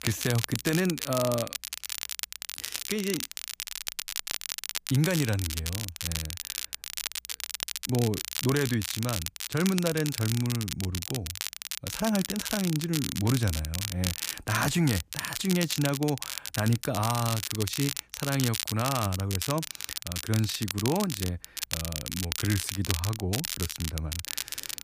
글쎄요 그때는 어. 그 이제 인간이라는 게요, 예. 뭐, 노래도 있지만, 젊은 날엔 젊을 모르고, 사랑할 땐 사랑인지를 모르잖아요. 예. 나중에, 나중에 지나고 나니까, 아, 그것이 사랑이었구나, 라고 래서 어, 그런 식으로 이제, 어, 뭐, 글을 쓰기도 하고, 그렇습니다만.